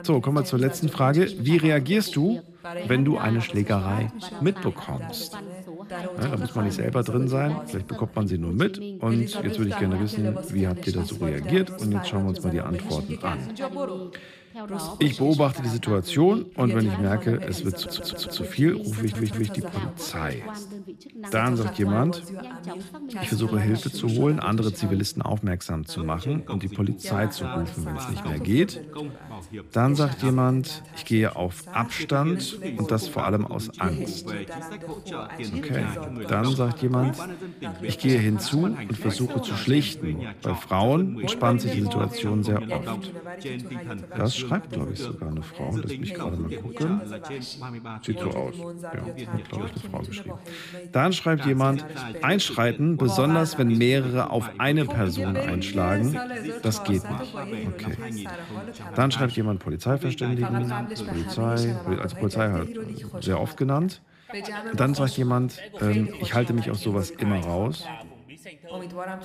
So, kommen wir zur letzten Frage. Wie reagierst du, wenn du eine Schlägerei mitbekommst? Ne, da muss man nicht selber drin sein, vielleicht bekommt man sie nur mit und jetzt würde ich gerne wissen, wie habt ihr da so reagiert und jetzt schauen wir uns mal die Antworten an. Ich beobachte die Situation und wenn ich merke, es wird zu viel, rufe ich die Polizei. Dann sagt jemand, ich versuche Hilfe zu holen, andere Zivilisten aufmerksam zu machen und die Polizei zu rufen, wenn es nicht mehr geht. Dann sagt jemand, ich gehe auf Abstand und das vor allem aus Angst. Okay. Dann sagt jemand, ich gehe hinzu und versuche zu schlichten. Bei Frauen entspannt sich die Situation sehr oft. Das schreibt, glaube ich, sogar eine Frau. Lass mich gerade mal gucken. Sieht so aus. Ja. Hat, glaube ich, eine Frau geschrieben. Dann schreibt jemand: einschreiten, besonders wenn mehrere auf eine Person einschlagen. Das geht nicht. Okay. Dann schreibt jemand Polizeiverständigen, Polizei, also Polizei hat sehr oft genannt. Dann sagt jemand, ich halte mich auf sowas immer raus.